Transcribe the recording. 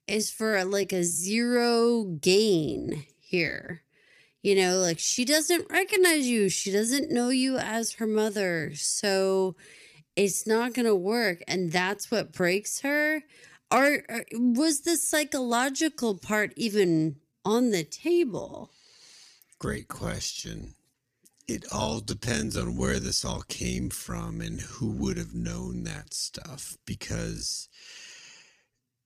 is for like a zero gain here. You know, like she doesn't recognize you; she doesn't know you as her mother, so it's not going to work. And that's what breaks her. Or, or was the psychological part even on the table? Great question. It all depends on where this all came from and who would have known that stuff. Because,